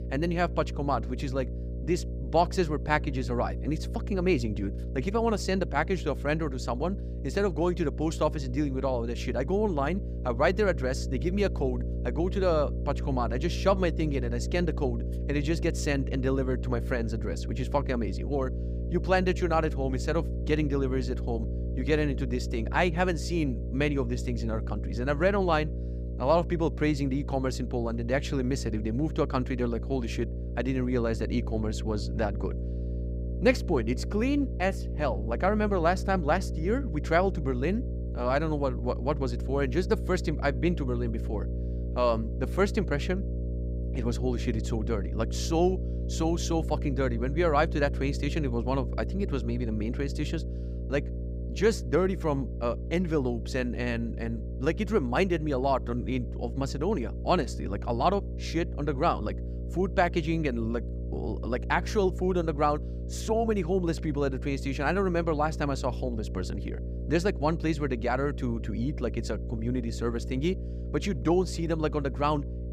And then you have Pachkomat, which is like. These boxes where packages arrive. And it's fucking amazing, dude. Like, if I want to send a package to a friend or to someone, instead of going to the post office and dealing with all of that shit, I go online, I write their address, they give me a code, I go to the command I just shove my thing in it, I scan the code, and it just gets sent and delivered to my friend's address, which is fucking amazing. Or you plan that you're not at home, instead of getting deliveries at home, you get into this thing. I haven't seen many of these things in our countries. And I've read online, a lot of people praising the e-commerce in Poland, and they actually miss it if they move to a country. They're like, "Holy shit, I didn't realize that e-commerce was that good." Next point, it's clean as hell. Like I remember last time, last year, we traveled to Berlin. Uh, I don't know what, what what was it for, and just the first time I've been to Berlin before. Um, the first impression, it was holy shit. It's so dirty, like so so so fucking dirty. When we arrived to that train station, it was one of I think it was maybe the main train stations, like. Just dirty from uh, envelopes and, and, and like it reminded me a lot on, in, of Macedonia, honestly. Like a lot of shit on the ground, like food packaging and like, like actual food on the ground. So many homeless people at the train station. I don't remember last time I saw a homeless person here. There's like one place where they gather to to eat, like it's a community service thingy, but you don't see them like on the ground